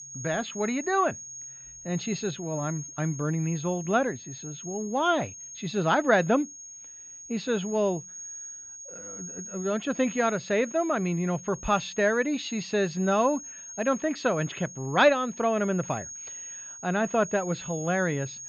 Bess, what are you doing? And she says, well, I'm I'm burning these old letters. He says, well, why? She says, I've read them. He says, well, uh, don't you think you ought to save them? I mean, you know, for posterity. She says, no, I don't think so. And she kept right on throwing them in the fire and i thought that was hilarious